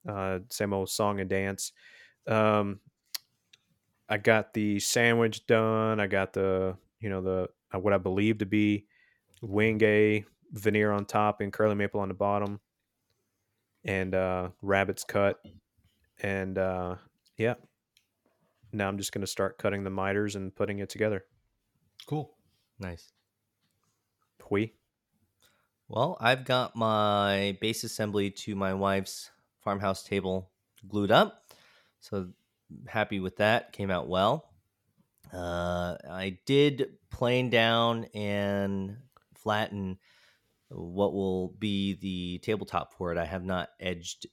same old song and dance um i got the sandwich done i got the you know the what i believe to be wingay veneer on top and curly maple on the bottom and uh rabbit's cut and uh yeah now i'm just gonna start cutting the miters and putting it together cool nice Pui. Well, I've got my base assembly to my wife's farmhouse table glued up. So happy with that. Came out well. Uh, I did plane down and flatten what will be the tabletop for it. I have not edged